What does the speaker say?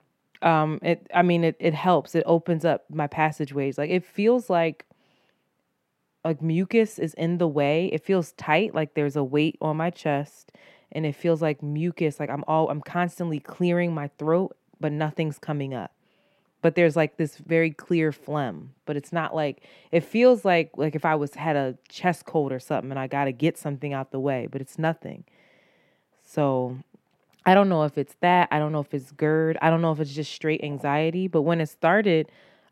Um, it. I mean, it it helps. It opens up my passageways. Like it feels like like mucus is in the way. It feels tight. Like there's a weight on my chest, and it feels like mucus. Like I'm all I'm constantly clearing my throat, but nothing's coming up. But there's like this very clear phlegm, but it's not like it feels like like if I was had a chest cold or something and I gotta get something out the way, but it's nothing. So I don't know if it's that, I don't know if it's GERD, I don't know if it's just straight anxiety, but when it started,